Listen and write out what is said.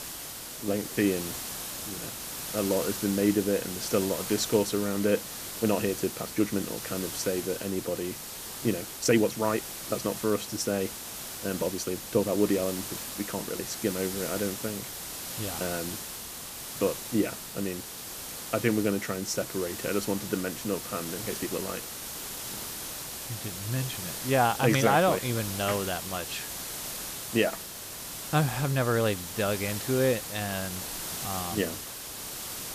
lengthy, and you know a lot has been made of it, and there's still a lot of discourse around it. We're not here to pass judgment or kind of say that anybody you know say what's right. That's not for us to say. Um, but obviously, talk about Woody Allen, we we can't really skim over it. I don't think. Yeah. Um, but yeah, I mean, I think we're going to try and separate it. I just wanted to mention it, in case people are like, you know. you didn't mention it. Yeah, I exactly. mean, I don't even know that much. Yeah, I, I've never really dug into it, and um, yeah,